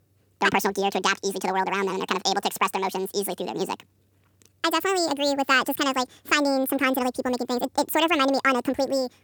Their own personal gear to adapt easily to the world around them, and they're kind of able to express their emotions easily through their music. I definitely agree with that. Just kind of like finding some content of like people making things, it it sort of reminded me on a completely